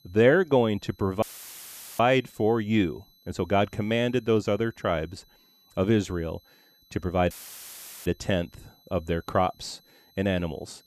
they're going to provide for you. And so God commanded those other tribes of Israel to provide a tenth of their crops and animals